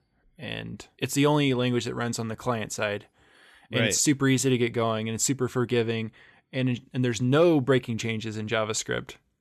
and it's the only language that runs on the client side. And right. It's super easy to get going, and it's super forgiving. And, and there's no breaking changes in javascript